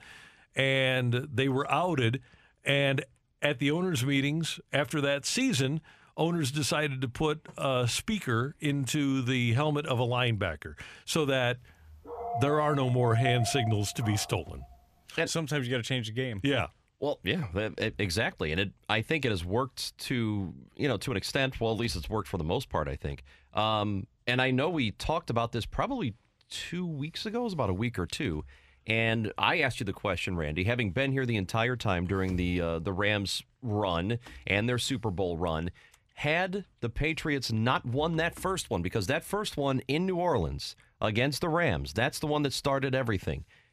and they were outed. And at the owners' meetings after that season, owners decided to put a speaker into the helmet of a linebacker so that there are no more hand signals to be stolen. And sometimes you got to change the game. Yeah well, yeah, it, exactly. and it, i think it has worked to, you know, to an extent. well, at least it's worked for the most part, i think. Um, and i know we talked about this probably two weeks ago, it was about a week or two, and i asked you the question, randy, having been here the entire time during the, uh, the rams run and their super bowl run, had the patriots not won that first one? because that first one in new orleans against the rams, that's the one that started everything.